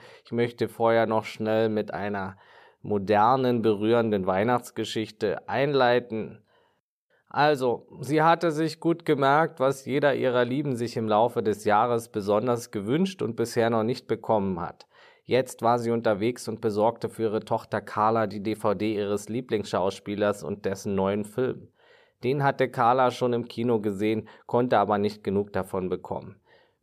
Ich möchte vorher noch schnell mit einer modernen, berührenden Weihnachtsgeschichte einleiten. Also, sie hatte sich gut gemerkt, was jeder ihrer Lieben sich im Laufe des Jahres besonders gewünscht und bisher noch nicht bekommen hat. Jetzt war sie unterwegs und besorgte für ihre Tochter Carla die DVD ihres Lieblingsschauspielers und dessen neuen Film. Den hatte Carla schon im Kino gesehen, konnte aber nicht genug davon bekommen.